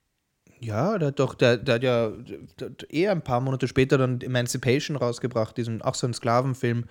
Ja, da, doch, da, der hat doch, der hat ja eher ein paar Monate später dann Emancipation rausgebracht, diesen auch so einen Sklavenfilm.